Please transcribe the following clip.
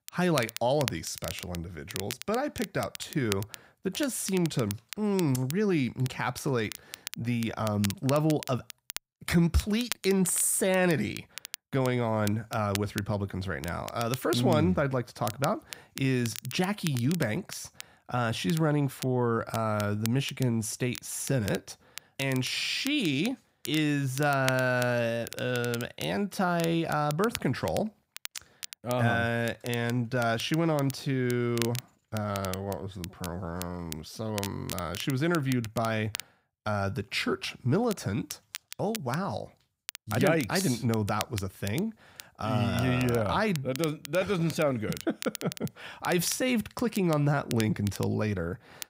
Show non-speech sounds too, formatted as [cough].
highlight all of these special individuals, but I picked out two that just seem to mm, really encapsulate the um, level of complete insanity. Going on uh, with Republicans right now. Uh, the first mm. one that I'd like to talk about is Jackie Eubanks. Uh, she's running for uh, the Michigan State Senate and she is uh, um, anti uh, birth control. Uh-huh. Uh, and uh, she went on to uh, what was the program? Some um, uh, she was interviewed by uh, the church militant. Oh, wow. I didn't, I didn't know that was a thing uh, yeah. I, that, doesn't, that doesn't sound good [laughs] i've saved clicking on that link until later